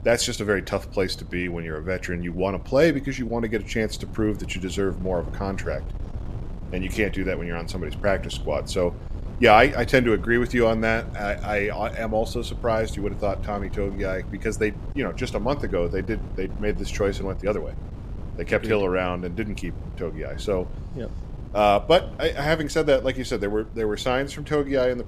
that's just a very tough place to be when you're a veteran you want to play because you want to get a chance to prove that you deserve more of a contract and you can't do that when you're on somebody's practice squad so yeah, I, I tend to agree with you on that. I, I am also surprised you would have thought Tommy Togiai because they, you know, just a month ago they did they made this choice and went the other way. They kept Indeed. Hill around and didn't keep Togiai. So, yep. uh, But I, having said that, like you said, there were there were signs from Togiai in the